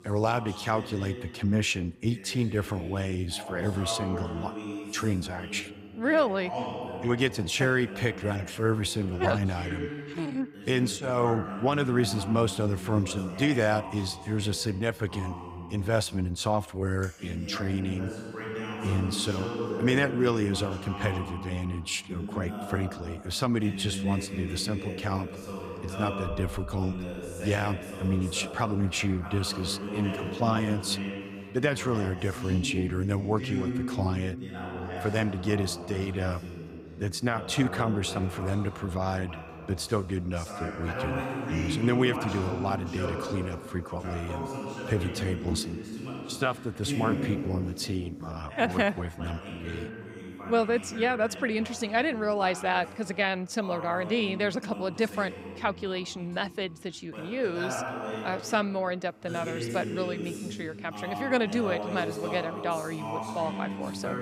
allowed to calculate the commission 18 different ways for every single lot, transaction. Really? We get to cherry pick on it for every single line item. And so one of the reasons most other firms don't do that is there's a significant investment in software, in training, and so I mean that really is our competitive advantage, you know, quite frankly. If somebody just wants to do the simple calc, it's not that difficult. Yeah, I mean, it should probably make sure disk is in compliance, but that's really our differentiator. And then working with the client for them to get us data that's not too cumbersome for them to provide, but still good enough that we can use. And then we have to do a lot of data cleanup frequently and pivot tables and stuff that the smart people on the team uh, work with. Me, well, that's yeah, that's pretty interesting. I didn't realize that because again, similar to R and D, there's a couple of different. Calculation methods that you can use, uh, some more in depth than others, but really making sure you're capturing. If you're going to do it, you might as well get every dollar you would qualify for. So